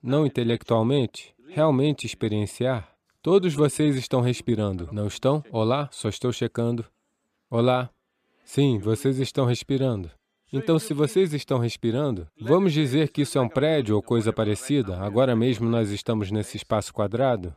não intelectualmente, realmente experienciar. Todos vocês estão respirando, não estão? Olá, só estou checando. Olá. Sim, vocês estão respirando. Então, se vocês estão respirando, vamos dizer que isso é um prédio ou coisa parecida? Agora mesmo nós estamos nesse espaço quadrado.